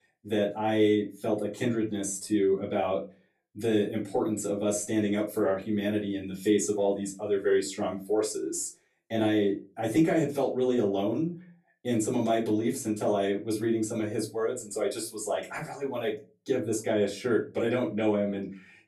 that I felt a kindredness to about the importance of us standing up for our humanity in the face of all these other very strong forces. And I, I think I had felt really alone in some of my beliefs until I was reading some of his words. And so I just was like, I really want to give this guy a shirt, but I don't know him. And